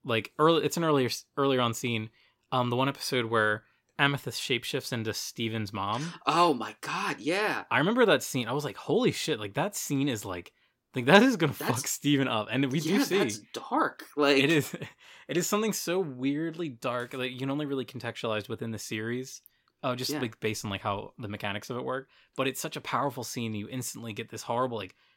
like early, it's an earlier earlier on scene um the one episode where amethyst shapeshifts into steven's mom oh my god yeah i remember that scene i was like holy shit like that scene is like like that is gonna that's, fuck steven up and we yeah, do see it's dark like it is it is something so weirdly dark that like, you can only really contextualize within the series oh just yeah. like based on like how the mechanics of it work but it's such a powerful scene you instantly get this horrible like